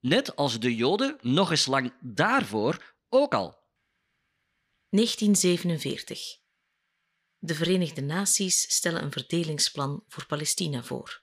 Net als de Joden, nog eens lang daarvoor ook al. 1947. De Verenigde Naties stellen een verdelingsplan voor Palestina voor.